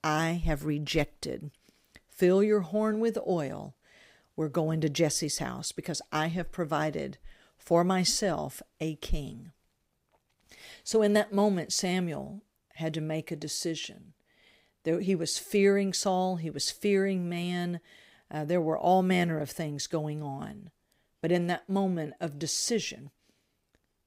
i have rejected fill your horn with oil we're going to jesse's house because i have provided for myself a king. so in that moment samuel had to make a decision though he was fearing saul he was fearing man uh, there were all manner of things going on but in that moment of decision